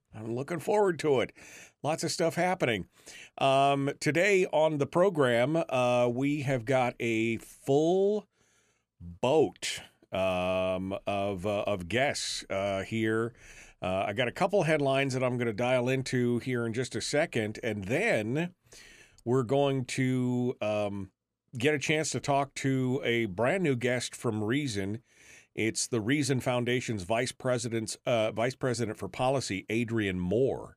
I'm looking forward to it. Lots of stuff happening um, today on the program. Uh, we have got a full boat um, of uh, of guests uh, here. Uh, I got a couple headlines that I'm going to dial into here in just a second, and then we're going to. Um, Get a chance to talk to a brand new guest from Reason. It's the Reason Foundation's Vice, President's, uh, Vice President for Policy, Adrian Moore,